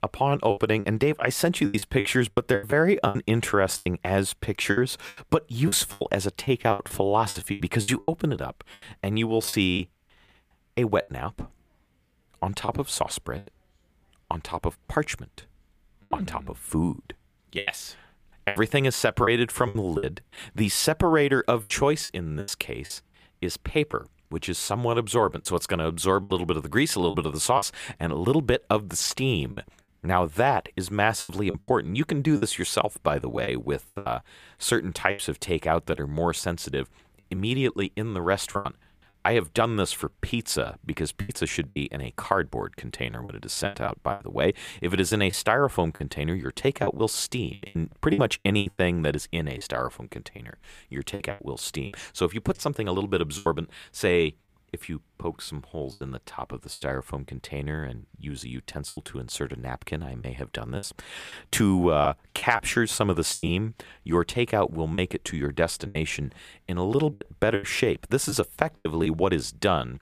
upon opening. And Dave, I sent you these pictures, but they're very uninteresting as pictures, but useful as a takeout philosophy because you open it up, and you will see a wet nap. On top of sauce bread, on top of parchment, mm. on top of food. Yes. Everything is separated from the lid. The separator of choice in this case is paper, which is somewhat absorbent. So it's going to absorb a little bit of the grease, a little bit of the sauce, and a little bit of the steam. Now that is massively important. You can do this yourself, by the way, with uh, certain types of takeout that are more sensitive. Immediately in the restaurant, I have done this for pizza because pizza should be in a cardboard container when it is sent out, by the way. If it is in a styrofoam container, your takeout will steam. In pretty much anything that is in a styrofoam container, your takeout will steam. So if you put something a little bit absorbent, say, if you poke some holes in the top of the styrofoam container and use a utensil to insert a napkin i may have done this to uh, capture some of the steam your takeout will make it to your destination in a little bit better shape this is effectively what is done